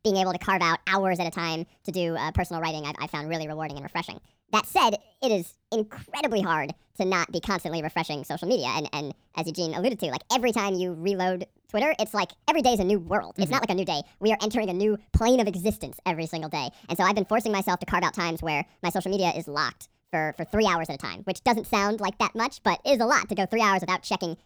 being able to carve out hours at a time to do uh, personal writing, I've, I've found really rewarding and refreshing. That said, it is incredibly hard to not be constantly refreshing social media. And and as Eugene alluded to, like every time you reload Twitter, it's like every day is a new world. Mm-hmm. It's not like a new day. We are entering a new plane of existence every single day. And so I've been forcing myself to carve out times where my social media is locked for for three hours at a time, which doesn't sound like that much, but is a lot to go three hours without checking